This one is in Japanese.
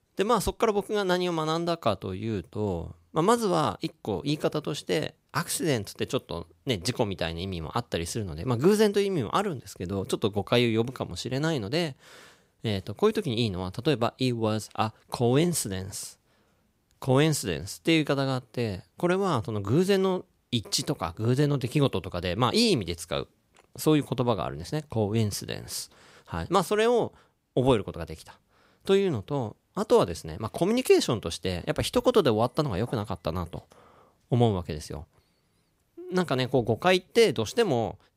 で、まあそっから僕が何を学んだかというと、まあまずは一個言い方として、アクシデントってちょっとね、事故みたいな意味もあったりするので、まあ偶然という意味もあるんですけど、ちょっと誤解を呼ぶかもしれないので、えっと、こういう時にいいのは、例えば、it was a coincidence. コインシデンスっていう言い方があってこれはその偶然の一致とか偶然の出来事とかでまあいい意味で使うそういう言葉があるんですねコインシデンスはいまあそれを覚えることができたというのとあとはですねまあコミュニケーションとしてやっぱり一言で終わったのが良くなかったなと思うわけですよなんかねこう誤解ってどうしても